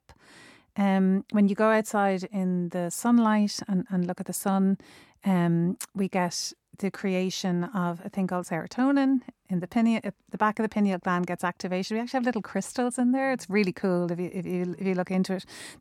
Um, when you go outside in the sunlight and, and look at the sun um, we get the creation of a thing called serotonin in the pineal the back of the pineal gland gets activated we actually have little crystals in there it's really cool if you, if you, if you look into it